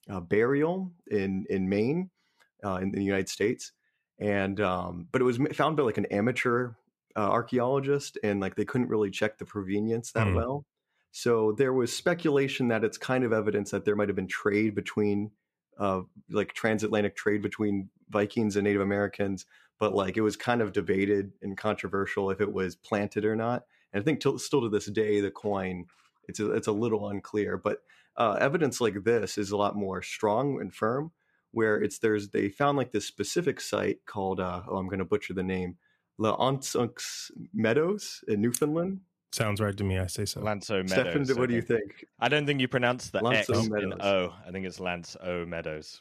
uh, burial in in Maine, uh, in the United States. And um, but it was found by like an amateur uh, archaeologist, and like they couldn't really check the provenance that mm. well. So there was speculation that it's kind of evidence that there might have been trade between. Uh, like transatlantic trade between vikings and native americans but like it was kind of debated and controversial if it was planted or not and i think till, still to this day the coin it's a, it's a little unclear but uh, evidence like this is a lot more strong and firm where it's there's they found like this specific site called uh, oh i'm going to butcher the name Le onsunks meadows in newfoundland Sounds right to me. I say so. Lance o Meadows. Stephen, what okay. do you think? I don't think you pronounce that. X o. in O. I think it's Lance O. Meadows.